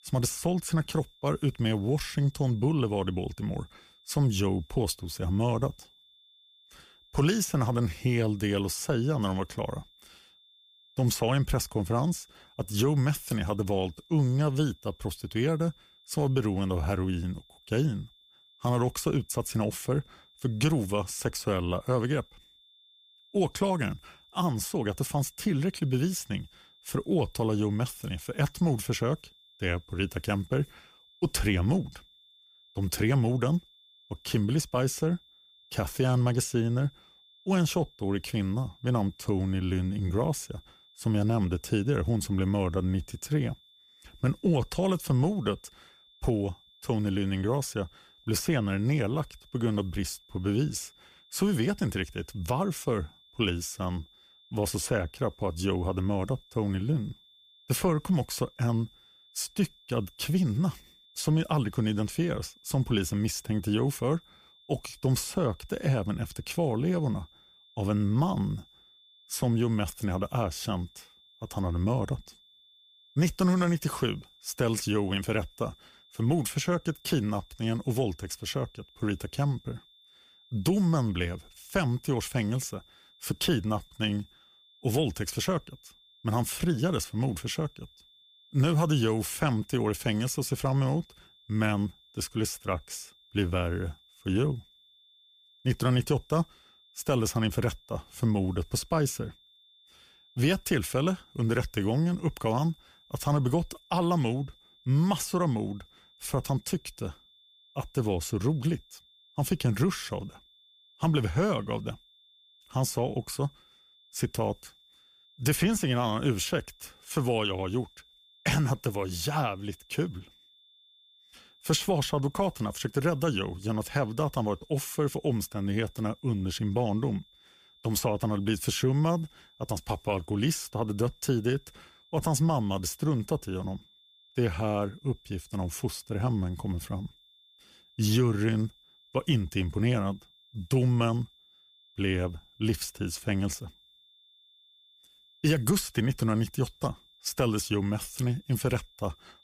som hade sålt sina kroppar ut med Washington Boulevard i Baltimore som Joe påstod sig ha mördat. Polisen hade en hel del att säga när de var klara. De sa i en presskonferens att Joe Metheny hade valt unga vita prostituerade som var beroende av heroin och kokain. Han hade också utsatt sina offer för grova sexuella övergrepp. Åklagaren ansåg att det fanns tillräcklig bevisning för att åtala Joe Metheny för ett mordförsök, det är på Rita Kemper, och tre mord. De tre morden var Kimberly Spicer, Kathy-Ann Magasiner och en 28-årig kvinna vid namn Tony Lynn Ingracia, som jag nämnde tidigare, hon som blev mördad 93. Men åtalet för mordet på Tony Lynn Ingracia blev senare nedlagt på grund av brist på bevis, så vi vet inte riktigt varför polisen var så säkra på att Joe hade mördat Tony Lynn. Det förekom också en styckad kvinna som vi aldrig kunde identifieras som polisen misstänkte Joe för och de sökte även efter kvarlevorna av en man som Joe Metheny hade erkänt att han hade mördat. 1997 ställs Joe inför rätta för mordförsöket, kidnappningen och våldtäktsförsöket på Rita Kemper. Domen blev 50 års fängelse för kidnappning och våldtäktsförsöket. Men han friades för mordförsöket. Nu hade Joe 50 år i fängelse att se fram emot men det skulle strax bli värre för Joe. 1998 ställdes han inför rätta för mordet på Spicer. Vid ett tillfälle under rättegången uppgav han att han hade begått alla mord, massor av mord för att han tyckte att det var så roligt. Han fick en rush av det. Han blev hög av det. Han sa också citat, det finns ingen annan ursäkt för vad jag har gjort än att det var jävligt kul. Försvarsadvokaterna försökte rädda Joe genom att hävda att han var ett offer för omständigheterna under sin barndom. De sa att han hade blivit försummad, att hans pappa var alkoholist och hade dött tidigt och att hans mamma hade struntat i honom. Det är här uppgiften om fosterhemmen kommer fram. Juryn var inte imponerad. Domen blev livstidsfängelse. I augusti 1998 ställdes Joe Methany inför rätta